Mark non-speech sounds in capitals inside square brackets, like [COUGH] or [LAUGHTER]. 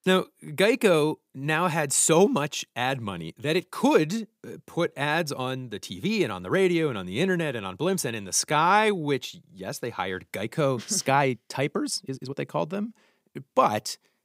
Now, Geico now had so much ad money that it could put ads on the TV and on the radio and on the internet and on blimps and in the sky, which yes, they hired Geico [LAUGHS] sky typers is, is what they called them. But